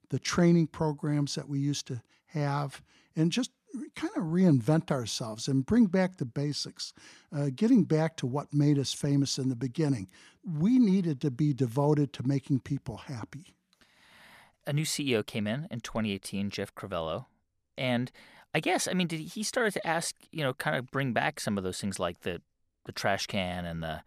the training programs that we used to have, and just kind of reinvent ourselves and bring back the basics uh, getting back to what made us famous in the beginning we needed to be devoted to making people happy a new CEO came in in 2018 Jeff Cravello and i guess i mean did he started to ask you know kind of bring back some of those things like the the trash can and the